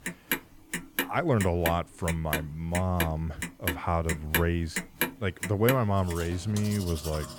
I learned a lot from my mom of how to raise. Like, the way my mom raised me was like